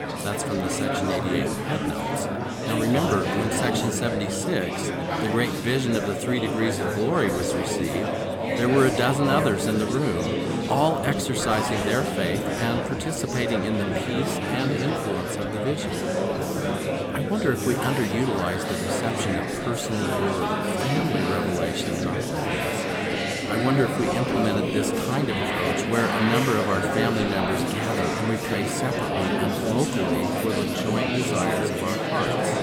That's from the section 88 head notes. Now remember when section 76 the great vision of the 3 degrees of glory was received, there were a dozen others in the room, all exercising their faith and participating in the peace and influence of the vision. I wonder if we underutilize the reception of personal or family revelation in our homes. I wonder if we implemented this kind of approach where a number of our family members gather and we pray separately and vocally for the joint desires of our hearts,